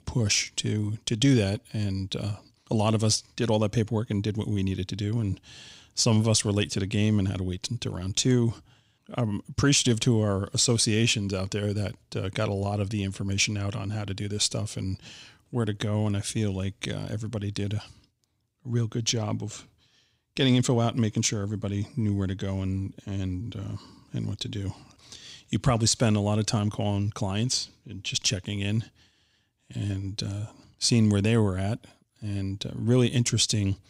push to, to do that. And uh, a lot of us did all that paperwork and did what we needed to do. And some of us were late to the game and had to wait until round two. I'm appreciative to our associations out there that uh, got a lot of the information out on how to do this stuff and where to go, and I feel like uh, everybody did a, a real good job of getting info out and making sure everybody knew where to go and and uh, and what to do. You probably spend a lot of time calling clients and just checking in and uh, seeing where they were at, and uh, really interesting